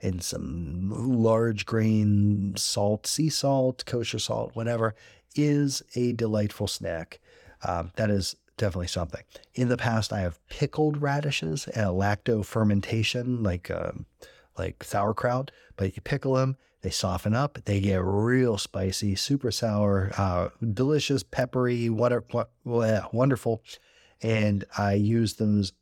and some large grain salt sea salt kosher salt whatever is a delightful snack uh, that is definitely something in the past I have pickled radishes lacto fermentation like um, like sauerkraut but you pickle them they soften up they get real spicy super sour uh delicious peppery water, bleh, bleh, wonderful and I use them as